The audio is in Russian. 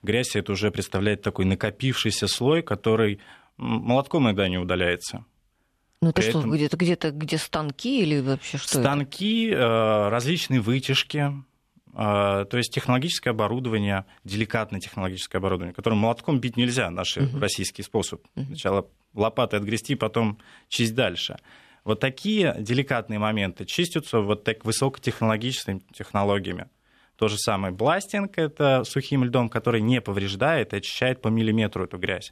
грязь это уже представляет такой накопившийся слой, который молотком иногда не удаляется. Ну то Поэтому... что, где-то, где-то, где станки или вообще что это? Станки, а, различные вытяжки, а, то есть технологическое оборудование, деликатное технологическое оборудование, которым молотком бить нельзя, наш uh-huh. российский способ, uh-huh. сначала лопатой отгрести, потом честь дальше. Вот такие деликатные моменты чистятся вот так высокотехнологическими технологиями. То же самое бластинг это сухим льдом, который не повреждает очищает по миллиметру эту